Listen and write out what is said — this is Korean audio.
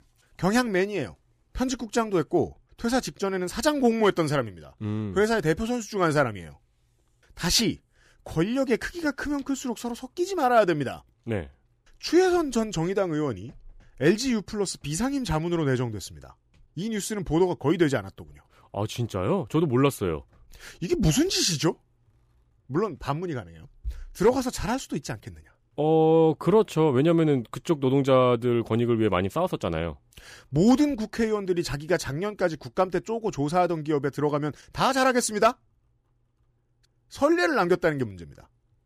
경향맨이에요 편집국장도 했고 퇴사 직전에는 사장 공모했던 사람입니다 음. 회사의 대표 선수 중한 사람이에요 다시 권력의 크기가 크면 클수록 서로 섞이지 말아야 됩니다 네. 추혜선 전 정의당 의원이 LG유플러스 비상임 자문으로 내정됐습니다 이 뉴스는 보도가 거의 되지 않았더군요 아 진짜요? 저도 몰랐어요 이게 무슨 짓이죠? 물론 반문이 가능해요. 들어가서 잘할 수도 있지 않겠느냐. 어 그렇죠. 왜냐면은 그쪽 노동자들 권익을 위해 많이 싸웠었잖아요. 모든 국회의원들이 자기가 작년까지 국감 때 쪼고 조사하던 기업에 들어가면 다 잘하겠습니다. 선례를 남겼다는 게 문제입니다.